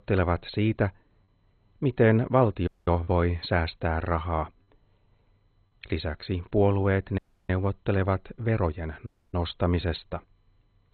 siitä, miten valtio voi säästää rahaa. Lisäksi puolueet neuvottelevat verojen nostamisesta.